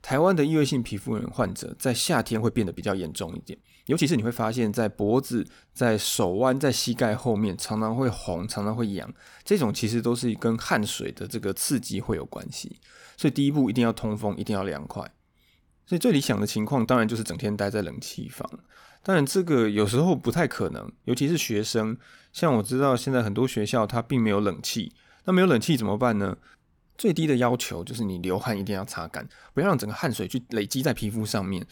台湾的异味性皮肤炎患者在夏天会变得比较严重一点。尤其是你会发现在脖子、在手腕、在膝盖后面，常常会红，常常会痒。这种其实都是跟汗水的这个刺激会有关系。所以第一步一定要通风，一定要凉快。所以最理想的情况当然就是整天待在冷气房，当然这个有时候不太可能，尤其是学生。像我知道现在很多学校它并没有冷气，那没有冷气怎么办呢？最低的要求就是你流汗一定要擦干，不要让整个汗水去累积在皮肤上面